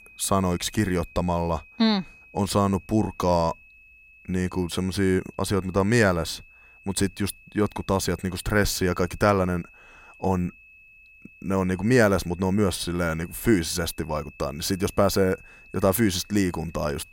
sanoiksi kirjoittamalla mm. on saanut purkaa niin sellaisia asioita, mitä on mielessä. Mutta sitten just jotkut asiat, niin kuin stressi ja kaikki tällainen, on, ne on niinku mielessä, mutta ne on myös silleen, niin fyysisesti vaikuttaa. Niin sit jos pääsee jotain fyysistä liikuntaa, just